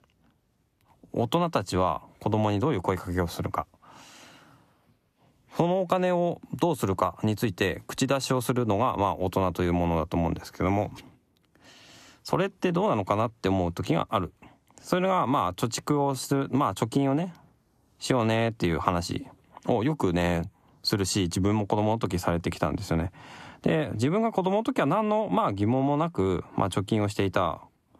大人たちは子供にどういう声かけをするか。そのお金をどうするかについて口出しをするのがまあ大人というものだと思うんですけどもそれってどうなのかなって思う時があるそれがまあ貯蓄をするまあ貯金をねしようねっていう話をよくねするし自分も子どもの時されてきたんですよねで自分が子どもの時は何のまあ疑問もなくまあ貯金をしていた